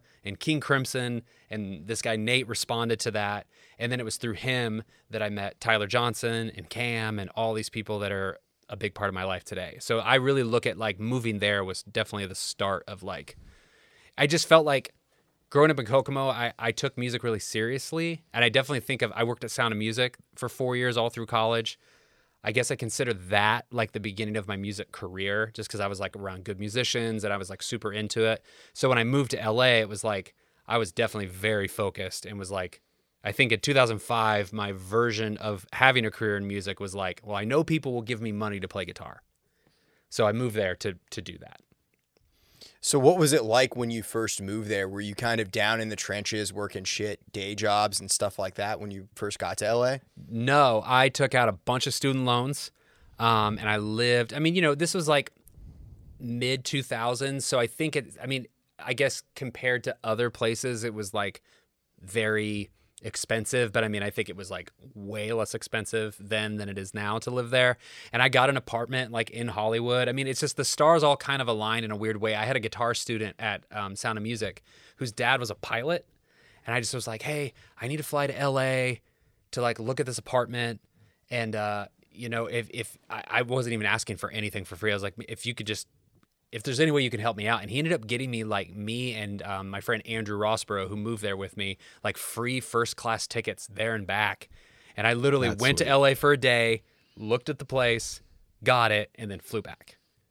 and King Crimson. And this guy, Nate, responded to that. And then it was through him that I met Tyler Johnson and Cam and all these people that are a big part of my life today. So I really look at like moving there was definitely the start of like, I just felt like growing up in Kokomo, I, I took music really seriously. And I definitely think of, I worked at Sound of Music for four years all through college. I guess I consider that like the beginning of my music career, just because I was like around good musicians and I was like super into it. So when I moved to LA, it was like, I was definitely very focused, and was like, I think in 2005, my version of having a career in music was like, well, I know people will give me money to play guitar, so I moved there to to do that. So, what was it like when you first moved there? Were you kind of down in the trenches, working shit, day jobs, and stuff like that when you first got to LA? No, I took out a bunch of student loans, um, and I lived. I mean, you know, this was like mid 2000s, so I think it. I mean i guess compared to other places it was like very expensive but i mean i think it was like way less expensive then than it is now to live there and i got an apartment like in hollywood i mean it's just the stars all kind of aligned in a weird way i had a guitar student at um, sound of music whose dad was a pilot and i just was like hey i need to fly to la to like look at this apartment and uh you know if, if I, I wasn't even asking for anything for free i was like if you could just if there's any way you can help me out. And he ended up getting me, like me and um, my friend Andrew Rossborough, who moved there with me, like free first class tickets there and back. And I literally That's went sweet. to LA for a day, looked at the place, got it, and then flew back.